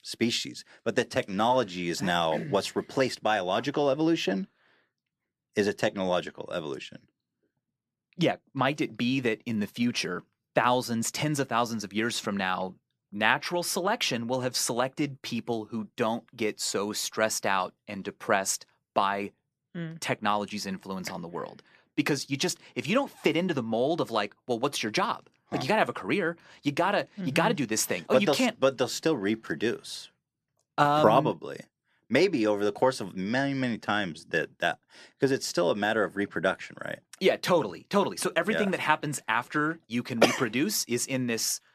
species. But the technology is now what's replaced biological evolution, is a technological evolution. Yeah, might it be that in the future, thousands, tens of thousands of years from now. Natural selection will have selected people who don't get so stressed out and depressed by mm. technology's influence on the world. Because you just if you don't fit into the mold of like, well, what's your job? Huh. Like you gotta have a career. You gotta mm-hmm. you gotta do this thing. But oh, you can't but they'll still reproduce. Um, Probably. Maybe over the course of many, many times that that because it's still a matter of reproduction, right? Yeah, totally. Totally. So everything yeah. that happens after you can reproduce is in this